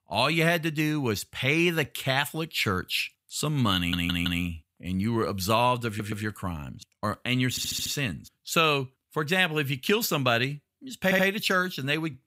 all you had to do was pay the Catholic Church some money and you were absolved of your crimes or and your sins. So, for example, if you kill somebody, you just pay the church and they would